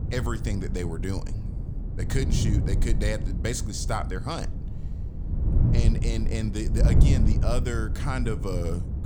everything that they were doing. They couldn't shoot. They could they had to basically stop their hunt. And and and the, the again the other kind of a